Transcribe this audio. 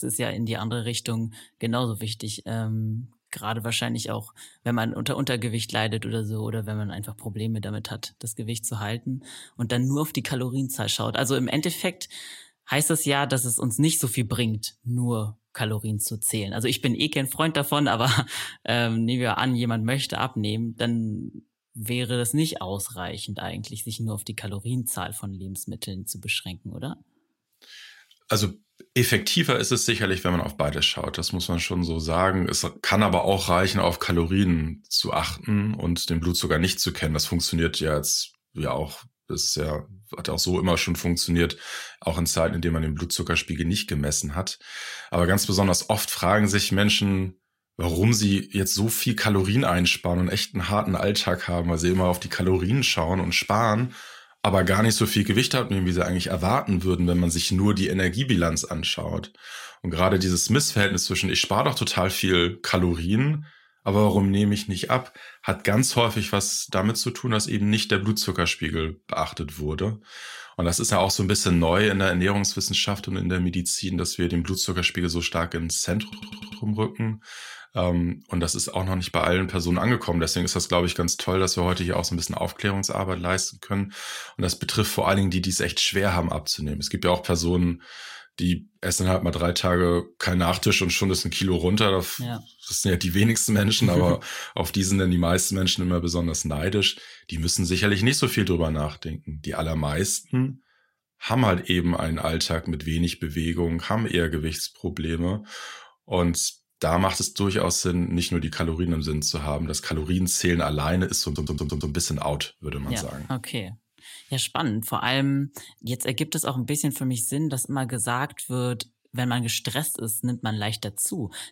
ist ja in die andere Richtung genauso wichtig, ähm, gerade wahrscheinlich auch, wenn man unter Untergewicht leidet oder so, oder wenn man einfach Probleme damit hat, das Gewicht zu halten und dann nur auf die Kalorienzahl schaut. Also im Endeffekt heißt das ja, dass es uns nicht so viel bringt, nur. Kalorien zu zählen. Also ich bin eh kein Freund davon, aber ähm, nehmen wir an, jemand möchte abnehmen, dann wäre das nicht ausreichend eigentlich, sich nur auf die Kalorienzahl von Lebensmitteln zu beschränken, oder? Also effektiver ist es sicherlich, wenn man auf beides schaut. Das muss man schon so sagen. Es kann aber auch reichen, auf Kalorien zu achten und den Blutzucker nicht zu kennen. Das funktioniert ja jetzt ja auch. Das ja, hat auch so immer schon funktioniert, auch in Zeiten, in denen man den Blutzuckerspiegel nicht gemessen hat. Aber ganz besonders oft fragen sich Menschen, warum sie jetzt so viel Kalorien einsparen und echt einen echten harten Alltag haben, weil sie immer auf die Kalorien schauen und sparen, aber gar nicht so viel Gewicht haben, wie sie eigentlich erwarten würden, wenn man sich nur die Energiebilanz anschaut. Und gerade dieses Missverhältnis zwischen, ich spare doch total viel Kalorien. Aber warum nehme ich nicht ab? Hat ganz häufig was damit zu tun, dass eben nicht der Blutzuckerspiegel beachtet wurde. Und das ist ja auch so ein bisschen neu in der Ernährungswissenschaft und in der Medizin, dass wir den Blutzuckerspiegel so stark ins Zentrum rücken. Und das ist auch noch nicht bei allen Personen angekommen. Deswegen ist das, glaube ich, ganz toll, dass wir heute hier auch so ein bisschen Aufklärungsarbeit leisten können. Und das betrifft vor allen Dingen die, die es echt schwer haben abzunehmen. Es gibt ja auch Personen, die essen halt mal drei Tage kein Nachtisch und schon ist ein Kilo runter. Das sind ja die wenigsten Menschen, aber auf die sind dann die meisten Menschen immer besonders neidisch. Die müssen sicherlich nicht so viel drüber nachdenken. Die allermeisten haben halt eben einen Alltag mit wenig Bewegung, haben eher Gewichtsprobleme und da macht es durchaus Sinn, nicht nur die Kalorien im Sinn zu haben. Das Kalorienzählen alleine ist so ein bisschen out, würde man ja, sagen. Okay. Ja, spannend. Vor allem, jetzt ergibt es auch ein bisschen für mich Sinn, dass immer gesagt wird, wenn man gestresst ist, nimmt man leichter zu.